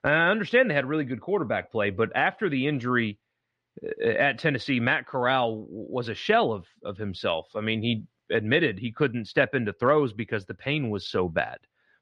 I understand they had really good quarterback play, but after the injury at Tennessee, Matt Corral was a shell of, of himself. I mean, he admitted he couldn't step into throws because the pain was so bad.